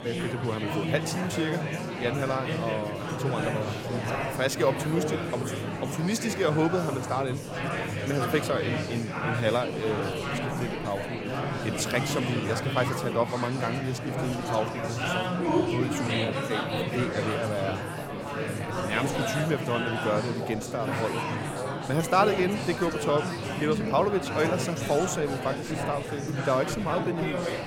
Og jeg gætter på, at han ville få en halv time cirka i anden her Og de to andre var sådan friske optu- opportunistiske, og håbede, at han ville starte ind. Men han så fik så en, en, en halv øh, og blev skiftet ind i pausen. Et, et trick, som vi... Jeg skal faktisk have talt op, hvor mange gange vi har skiftet ud i pausen i den her sæson. Både i Superligaen og Pokalen. For det er ved at være ja, nærmest kutume efterhånden, når vi gør det, at vi genstarter holdet. Men han startede igen. Det gjorde på toppen. Peter og Pavlovic. Og ellers så forudsagde vi jo faktisk startopstilling, fordi der var ikke så meget Benjamin.